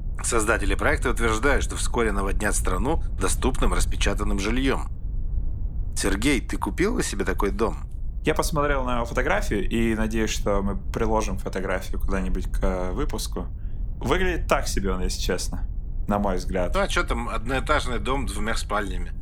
Создатели проекта утверждают, что вскоре наводнят страну доступным распечатанным жильем. Сергей, ты купил себе такой дом? Я посмотрел на его фотографию и надеюсь, что мы приложим фотографию куда-нибудь к выпуску. Выглядит так себе он, если честно на мой взгляд. Ну, а что там, одноэтажный дом с двумя спальнями?